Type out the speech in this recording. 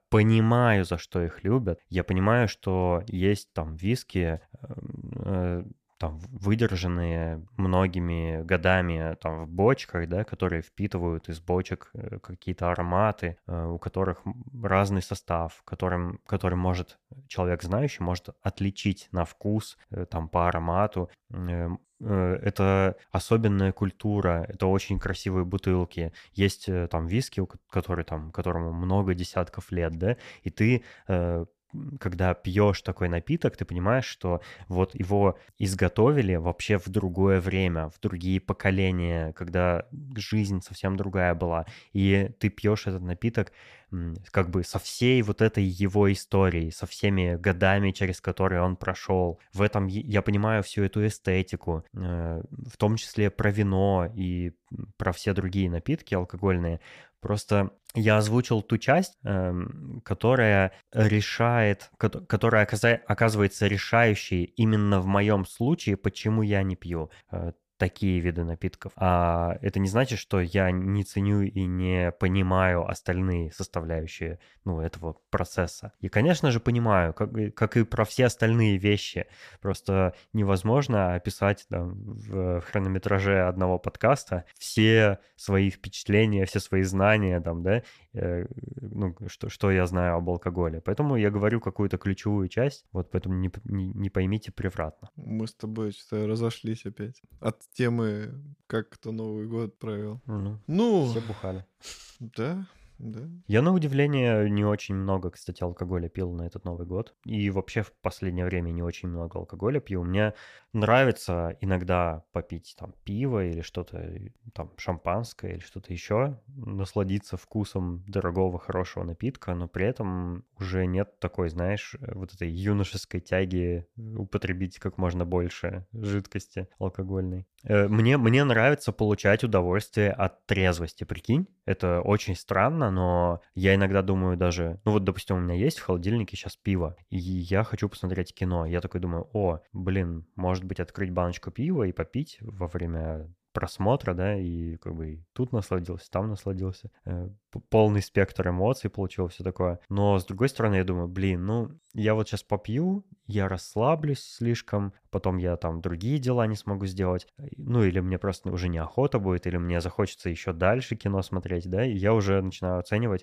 Понимаю, за что их любят. Я понимаю, что есть там виски там, выдержанные многими годами там, в бочках, да, которые впитывают из бочек какие-то ароматы, у которых разный состав, которым, который может человек знающий может отличить на вкус там, по аромату. Это особенная культура, это очень красивые бутылки. Есть там виски, у который, там, которому много десятков лет, да, и ты когда пьешь такой напиток, ты понимаешь, что вот его изготовили вообще в другое время, в другие поколения, когда жизнь совсем другая была, и ты пьешь этот напиток как бы со всей вот этой его историей, со всеми годами, через которые он прошел. В этом я понимаю всю эту эстетику, в том числе про вино и про все другие напитки алкогольные, Просто я озвучил ту часть, которая решает, которая оказывается решающей именно в моем случае, почему я не пью такие виды напитков. А это не значит, что я не ценю и не понимаю остальные составляющие ну этого процесса. И, конечно же, понимаю, как как и про все остальные вещи просто невозможно описать там, в хронометраже одного подкаста все свои впечатления, все свои знания там, да, ну что что я знаю об алкоголе. Поэтому я говорю какую-то ключевую часть. Вот поэтому не, не поймите превратно. Мы с тобой что-то разошлись опять от Темы, как-то Новый год провел. Угу. Ну, все бухали. Да. Yeah. Я, на удивление, не очень много, кстати, алкоголя пил на этот Новый год И вообще в последнее время не очень много алкоголя пью Мне нравится иногда попить там пиво или что-то там, шампанское или что-то еще Насладиться вкусом дорогого хорошего напитка Но при этом уже нет такой, знаешь, вот этой юношеской тяги Употребить как можно больше жидкости алкогольной Мне, мне нравится получать удовольствие от трезвости, прикинь? Это очень странно но я иногда думаю даже, ну вот допустим у меня есть в холодильнике сейчас пиво, и я хочу посмотреть кино, я такой думаю, о, блин, может быть, открыть баночку пива и попить во время просмотра, да, и как бы и тут насладился, там насладился полный спектр эмоций получил, все такое. Но с другой стороны я думаю, блин, ну я вот сейчас попью, я расслаблюсь слишком, потом я там другие дела не смогу сделать, ну или мне просто уже неохота будет, или мне захочется еще дальше кино смотреть, да, и я уже начинаю